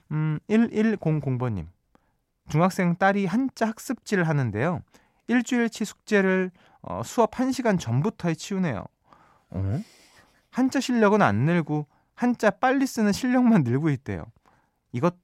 음1 1번0번님 중학생 딸이 한자 학습지를 하는데요. 일주일치 숙제를 어, 수업 한 시간 전부터에 치우네요. 어? 한자 실력은 안 늘고 한자 빨리 쓰는 실력만 늘고 있대요.